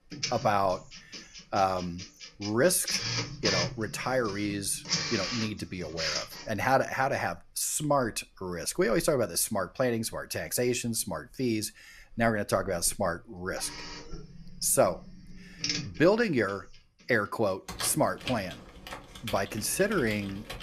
about um, risk you know retirees you know need to be aware of and how to how to have smart risk we always talk about the smart planning smart taxation smart fees now we're going to talk about smart risk so building your air quote smart plan by considering